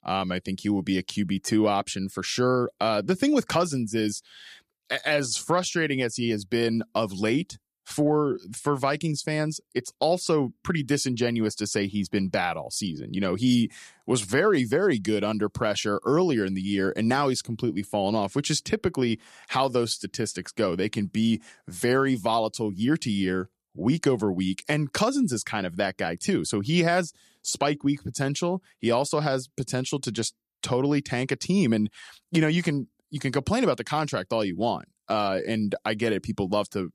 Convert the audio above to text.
Um, I think he will be a QB two option for sure. Uh, the thing with Cousins is, as frustrating as he has been of late. For, for Vikings fans, it's also pretty disingenuous to say he's been bad all season. You know, he was very, very good under pressure earlier in the year, and now he's completely fallen off, which is typically how those statistics go. They can be very volatile year to year, week over week. And Cousins is kind of that guy too. So he has spike week potential. He also has potential to just totally tank a team. And, you know, you can, you can complain about the contract all you want. Uh, and I get it. People love to